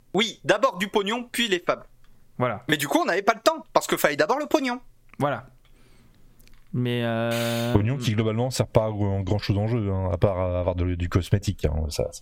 Oui, d'abord du pognon, puis les fables. Voilà. Mais du coup, on n'avait pas le temps, parce qu'il fallait d'abord le pognon. Voilà. Euh... Oignon qui, globalement, ne sert pas grand chose en jeu, hein, à part avoir de, du cosmétique. Hein, ça, ça...